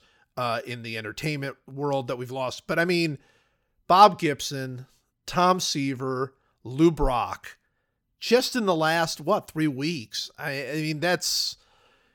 in the entertainment world that we've lost. But I mean, Bob Gibson, Tom Seaver, Lou Brock, just in the last, what, three weeks, I I mean, that's it's